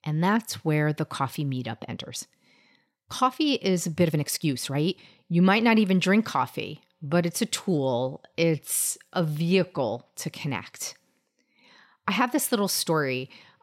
And that's where the coffee meetup enters. Coffee is a bit of an excuse, right? You might not even drink coffee, but it's a tool, it's a vehicle to connect. I have this little story.